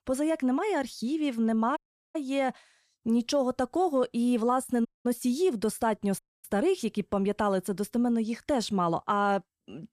Позаяк немає архівів, немає нічого такого, і, власне, носіїв достатньо старих, які пам'ятали це достеменно, їх теж мало. А